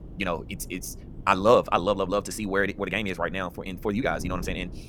you know, it's it's. I love, I love, love, love to see where it where the game is right now for in for you guys. You know what I'm saying and